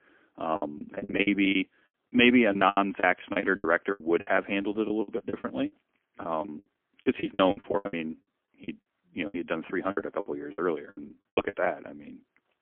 um and maybe maybe a non-zack snyder director would have handled it a little bit differently um because he's known for i mean he you know he'd done 300 a couple of years earlier and look at that i mean